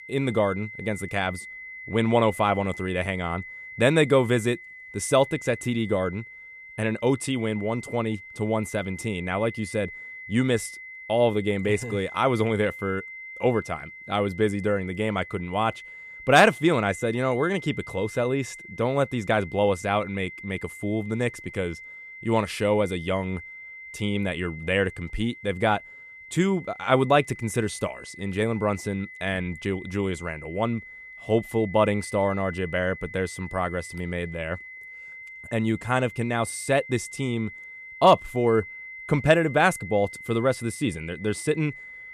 in the Garden against the Cavs, win 105-103 to hang on. Then they go visit the Celtics at TD Garden and an OT win 120 to 117. Now like you said, you missed all of the game basically. I was only there for overtime. I was busy during the game I couldn't watch. But I had a feeling. I said, you know, we're going to keep it close at least. Don't let these guys blow us out and make, make a fool of the Knicks because you want to show as a young team that you're there to compete. They've got two, I would like to consider stars in Jalen Brunson and Julius Randle. One hopeful, budding star in RJ Barrett, but there's some progress to be made there. And you kind of can now set this team up for competitive basketball for the rest of the season. They're, they're sitting.